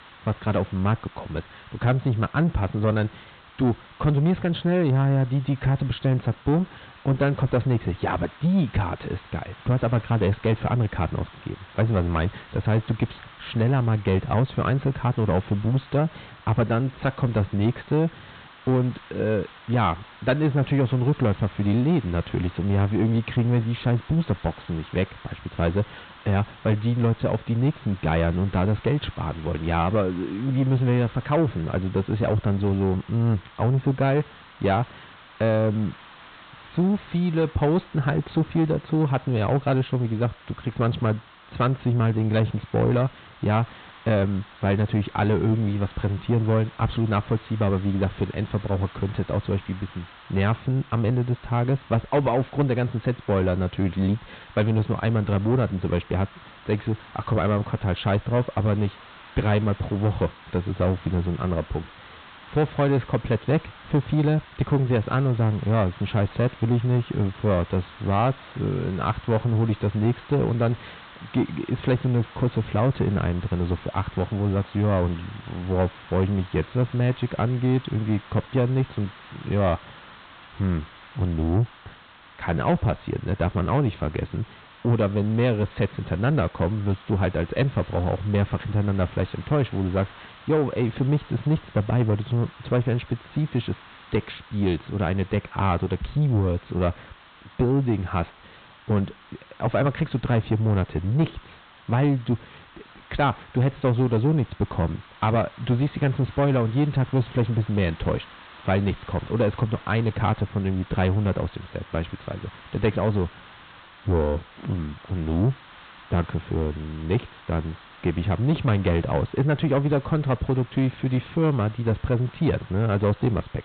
was gerade auf den Markt gekommen ist. Du kannst nicht mal anpassen, sondern du konsumierst ganz schnell, ja, ja, die, die Karte bestellen, zack, boom. und dann kommt das nächste. Ja, aber die Karte ist geil. Du hast aber gerade erst Geld für andere Karten ausgegeben. Weißt du, was ich meine? Das heißt, du gibst schneller mal Geld aus für Einzelkarten oder auch für Booster, aber dann, zack, kommt das nächste und, äh, ja, dann ist natürlich auch so ein Rückläufer für die Läden natürlich so. Ja, wir irgendwie kriegen wir die scheiß Boosterboxen nicht weg, beispielsweise. Ja, weil die Leute auf die nächsten geiern und da das Geld sparen wollen. Ja, aber irgendwie müssen wir ja verkaufen. Also das ist ja auch dann so, so, hm, auch nicht so geil. Ja, ähm, zu viele Posten halt zu viel dazu, hatten wir ja auch gerade schon, wie gesagt, du kriegst manchmal 20 mal den gleichen Spoiler. Ja. Ähm, weil natürlich alle irgendwie was präsentieren wollen. Absolut nachvollziehbar, aber wie gesagt, für den Endverbraucher könnte es auch zum Beispiel ein bisschen nerven am Ende des Tages, was aber aufgrund der ganzen Setspoiler natürlich liegt, weil wenn du es nur einmal in drei Monaten zum Beispiel hast, denkst du, ach komm, einmal im Quartal scheiß drauf, aber nicht dreimal pro Woche. Das ist auch wieder so ein anderer Punkt. Vorfreude ist komplett weg für viele. Die gucken sich das an und sagen, ja, das ist ein scheiß Set, will ich nicht. Ja, das war's. In acht Wochen hole ich das nächste und dann. Ist vielleicht so eine kurze Flaute in einem drin, so also für acht Wochen, wo du sagst: Ja, und worauf freue ich mich jetzt, was Magic angeht? Irgendwie kommt ja nichts und ja, hm, und du? Kann auch passieren, ne? darf man auch nicht vergessen. Oder wenn mehrere Sets hintereinander kommen, wirst du halt als Endverbraucher auch mehrfach hintereinander vielleicht enttäuscht, wo du sagst: Yo, ey, für mich ist nichts dabei, weil du zum Beispiel ein spezifisches Deck spielst oder eine Deckart oder Keywords oder Building hast. Und auf einmal kriegst du drei, vier Monate nichts, weil du, klar, du hättest auch so oder so nichts bekommen, aber du siehst die ganzen Spoiler und jeden Tag wirst du vielleicht ein bisschen mehr enttäuscht, weil nichts kommt. Oder es kommt nur eine Karte von irgendwie 300 aus dem Set beispielsweise. Da denkst du auch so, ja, und du Danke für nichts, dann gebe ich, habe nicht mein Geld aus. Ist natürlich auch wieder kontraproduktiv für die Firma, die das präsentiert, ne, also aus dem